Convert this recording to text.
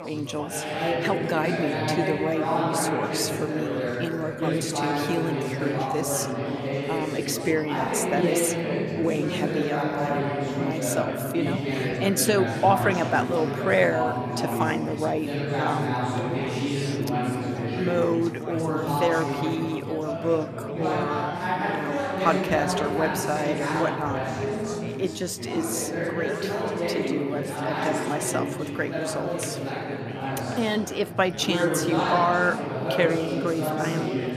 angels help guide me to the right resource for me in regards to healing through this um, experience that is weighing heavy on my myself you know and so offering up that little prayer to find the right um mode or therapy or book or you know podcast or website or whatnot. It just is great to do. I've I've done it myself with great results. And if by chance you are carrying grief, I am